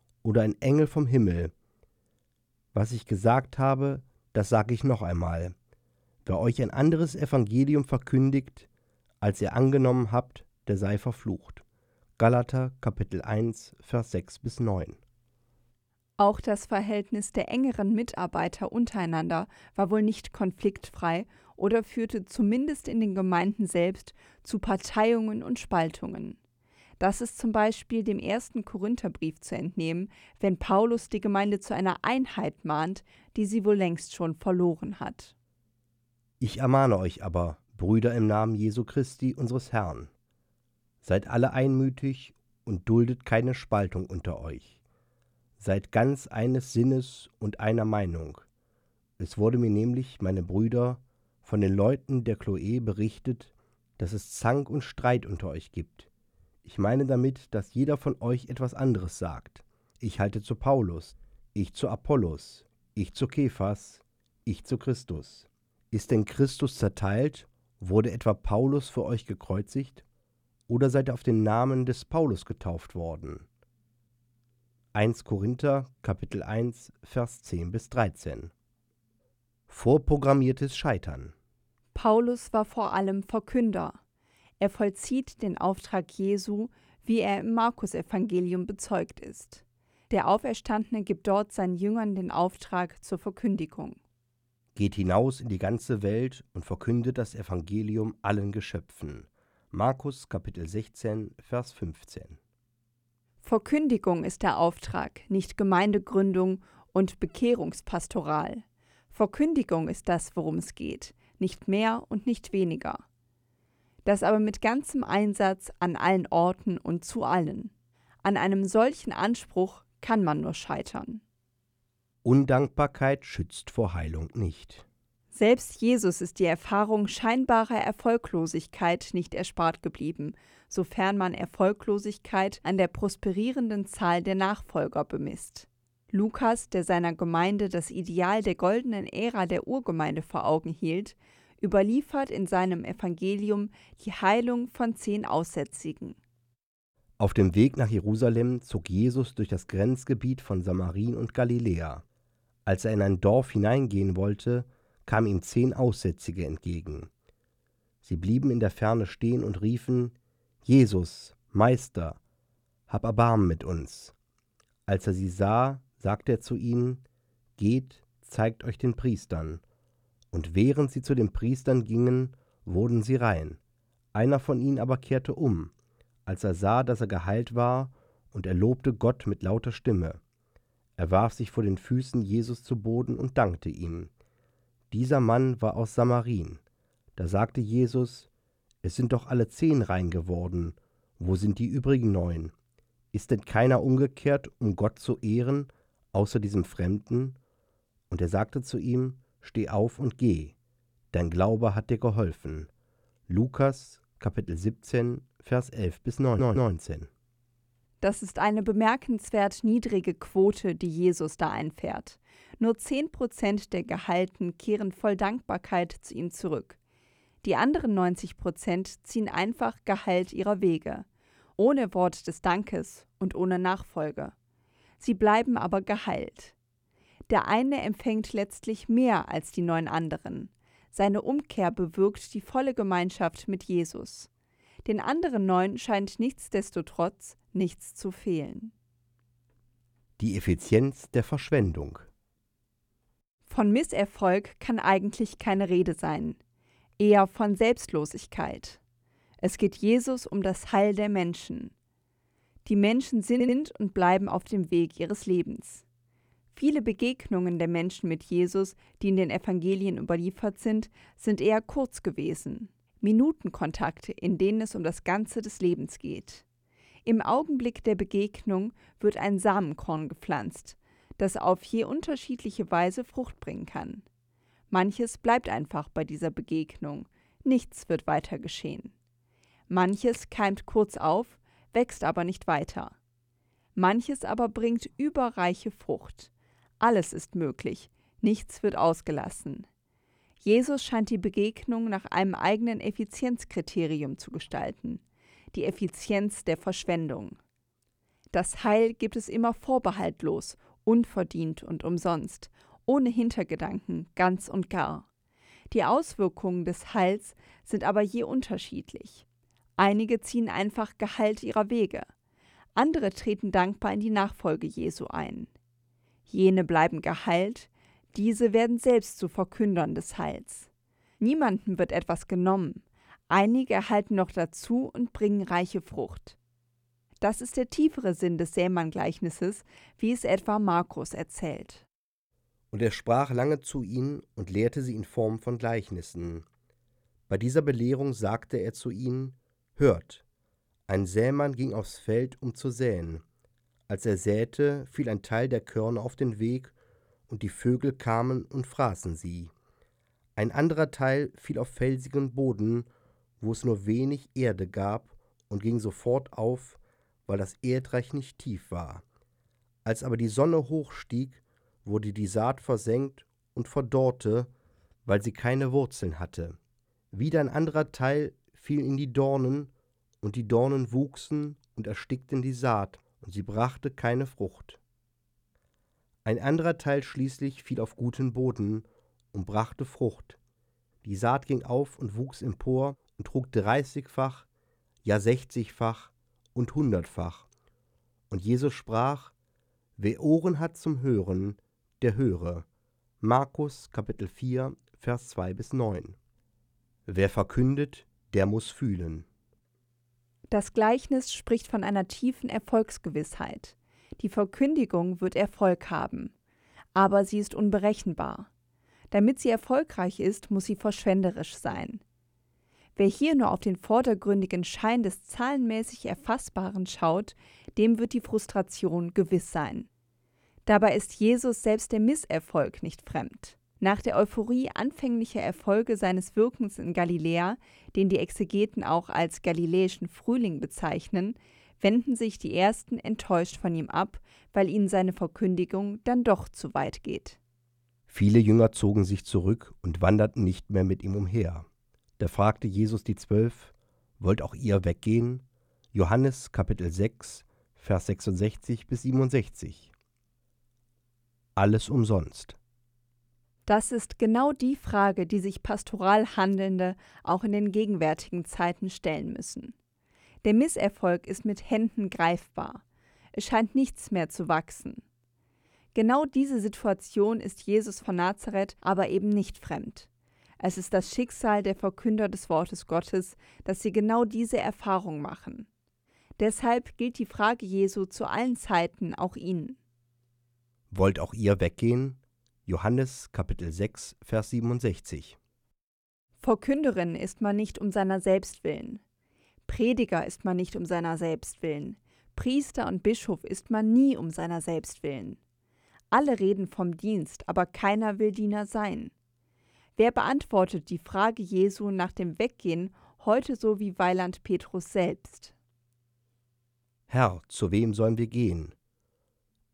oder ein Engel vom Himmel. Was ich gesagt habe, das sage ich noch einmal. Wer euch ein anderes Evangelium verkündigt, als ihr angenommen habt, der sei verflucht. Galater Kapitel 1, Vers 6-9. Auch das Verhältnis der engeren Mitarbeiter untereinander war wohl nicht konfliktfrei oder führte zumindest in den Gemeinden selbst zu Parteiungen und Spaltungen. Das ist zum Beispiel dem ersten Korintherbrief zu entnehmen, wenn Paulus die Gemeinde zu einer Einheit mahnt, die sie wohl längst schon verloren hat. Ich ermahne euch aber, Brüder im Namen Jesu Christi, unseres Herrn, seid alle einmütig und duldet keine Spaltung unter euch. Seid ganz eines Sinnes und einer Meinung. Es wurde mir nämlich, meine Brüder, von den Leuten der Chloe berichtet, dass es Zank und Streit unter euch gibt. Ich meine damit, dass jeder von euch etwas anderes sagt. Ich halte zu Paulus, ich zu Apollos, ich zu Kephas, ich zu Christus. Ist denn Christus zerteilt, wurde etwa Paulus für euch gekreuzigt oder seid ihr auf den Namen des Paulus getauft worden? 1 Korinther Kapitel 1, Vers 10 bis 13 Vorprogrammiertes Scheitern Paulus war vor allem Verkünder. Er vollzieht den Auftrag Jesu, wie er im Markus-Evangelium bezeugt ist. Der Auferstandene gibt dort seinen Jüngern den Auftrag zur Verkündigung. Geht hinaus in die ganze Welt und verkündet das Evangelium allen Geschöpfen. Markus Kapitel 16, Vers 15 Verkündigung ist der Auftrag, nicht Gemeindegründung und Bekehrungspastoral. Verkündigung ist das, worum es geht, nicht mehr und nicht weniger. Das aber mit ganzem Einsatz an allen Orten und zu allen. An einem solchen Anspruch kann man nur scheitern. Undankbarkeit schützt vor Heilung nicht. Selbst Jesus ist die Erfahrung scheinbarer Erfolglosigkeit nicht erspart geblieben, sofern man Erfolglosigkeit an der prosperierenden Zahl der Nachfolger bemisst. Lukas, der seiner Gemeinde das Ideal der goldenen Ära der Urgemeinde vor Augen hielt, überliefert in seinem Evangelium die Heilung von zehn Aussätzigen. Auf dem Weg nach Jerusalem zog Jesus durch das Grenzgebiet von Samarien und Galiläa. Als er in ein Dorf hineingehen wollte, kam ihm zehn Aussätzige entgegen. Sie blieben in der Ferne stehen und riefen, Jesus, Meister, hab Erbarmen mit uns. Als er sie sah, sagte er zu ihnen, Geht, zeigt euch den Priestern. Und während sie zu den Priestern gingen, wurden sie rein. Einer von ihnen aber kehrte um, als er sah, dass er geheilt war, und er lobte Gott mit lauter Stimme. Er warf sich vor den Füßen Jesus zu Boden und dankte ihm. Dieser Mann war aus Samarin. Da sagte Jesus: Es sind doch alle zehn rein geworden. Wo sind die übrigen neun? Ist denn keiner umgekehrt, um Gott zu ehren, außer diesem Fremden? Und er sagte zu ihm: Steh auf und geh. Dein Glaube hat dir geholfen. Lukas Kapitel 17 Vers 11 bis 19. Das ist eine bemerkenswert niedrige Quote, die Jesus da einfährt. Nur 10% der Gehalten kehren voll Dankbarkeit zu ihm zurück. Die anderen 90% ziehen einfach Gehalt ihrer Wege, ohne Wort des Dankes und ohne Nachfolge. Sie bleiben aber geheilt. Der eine empfängt letztlich mehr als die neun anderen. Seine Umkehr bewirkt die volle Gemeinschaft mit Jesus. Den anderen neun scheint nichtsdestotrotz, nichts zu fehlen. Die Effizienz der Verschwendung Von Misserfolg kann eigentlich keine Rede sein, eher von Selbstlosigkeit. Es geht Jesus um das Heil der Menschen. Die Menschen sind und bleiben auf dem Weg ihres Lebens. Viele Begegnungen der Menschen mit Jesus, die in den Evangelien überliefert sind, sind eher kurz gewesen, Minutenkontakte, in denen es um das Ganze des Lebens geht. Im Augenblick der Begegnung wird ein Samenkorn gepflanzt, das auf je unterschiedliche Weise Frucht bringen kann. Manches bleibt einfach bei dieser Begegnung, nichts wird weiter geschehen. Manches keimt kurz auf, wächst aber nicht weiter. Manches aber bringt überreiche Frucht, alles ist möglich, nichts wird ausgelassen. Jesus scheint die Begegnung nach einem eigenen Effizienzkriterium zu gestalten. Die Effizienz der Verschwendung. Das Heil gibt es immer vorbehaltlos, unverdient und umsonst, ohne Hintergedanken, ganz und gar. Die Auswirkungen des Heils sind aber je unterschiedlich. Einige ziehen einfach Gehalt ihrer Wege, andere treten dankbar in die Nachfolge Jesu ein. Jene bleiben geheilt, diese werden selbst zu Verkündern des Heils. Niemandem wird etwas genommen. Einige erhalten noch dazu und bringen reiche Frucht. Das ist der tiefere Sinn des Sämanngleichnisses, wie es etwa Markus erzählt. Und er sprach lange zu ihnen und lehrte sie in Form von Gleichnissen. Bei dieser Belehrung sagte er zu ihnen Hört, ein Sämann ging aufs Feld, um zu säen. Als er säte, fiel ein Teil der Körner auf den Weg, und die Vögel kamen und fraßen sie. Ein anderer Teil fiel auf felsigen Boden, wo es nur wenig Erde gab und ging sofort auf, weil das Erdreich nicht tief war. Als aber die Sonne hochstieg, wurde die Saat versenkt und verdorrte, weil sie keine Wurzeln hatte. Wieder ein anderer Teil fiel in die Dornen und die Dornen wuchsen und erstickten die Saat und sie brachte keine Frucht. Ein anderer Teil schließlich fiel auf guten Boden und brachte Frucht. Die Saat ging auf und wuchs empor, und trug dreißigfach, ja sechzigfach und hundertfach. Und Jesus sprach: Wer Ohren hat zum Hören, der höre. Markus Kapitel 4, Vers 2-9. Wer verkündet, der muss fühlen. Das Gleichnis spricht von einer tiefen Erfolgsgewissheit. Die Verkündigung wird Erfolg haben, aber sie ist unberechenbar. Damit sie erfolgreich ist, muss sie verschwenderisch sein. Wer hier nur auf den vordergründigen Schein des zahlenmäßig Erfassbaren schaut, dem wird die Frustration gewiss sein. Dabei ist Jesus selbst der Misserfolg nicht fremd. Nach der Euphorie anfänglicher Erfolge seines Wirkens in Galiläa, den die Exegeten auch als galiläischen Frühling bezeichnen, wenden sich die Ersten enttäuscht von ihm ab, weil ihnen seine Verkündigung dann doch zu weit geht. Viele Jünger zogen sich zurück und wanderten nicht mehr mit ihm umher. Da fragte Jesus die Zwölf: Wollt auch ihr weggehen? Johannes Kapitel 6, Vers 66 bis 67. Alles umsonst. Das ist genau die Frage, die sich pastoral Handelnde auch in den gegenwärtigen Zeiten stellen müssen. Der Misserfolg ist mit Händen greifbar. Es scheint nichts mehr zu wachsen. Genau diese Situation ist Jesus von Nazareth aber eben nicht fremd. Es ist das Schicksal der Verkünder des Wortes Gottes, dass sie genau diese Erfahrung machen. Deshalb gilt die Frage Jesu zu allen Zeiten auch ihnen. Wollt auch ihr weggehen? Johannes Kapitel 6, Vers 67 Verkünderin ist man nicht um seiner Selbstwillen. Prediger ist man nicht um seiner Selbstwillen, Priester und Bischof ist man nie um seiner Selbstwillen. Alle reden vom Dienst, aber keiner will Diener sein. Wer beantwortet die Frage Jesu nach dem Weggehen, heute so wie Weiland Petrus selbst. Herr, zu wem sollen wir gehen?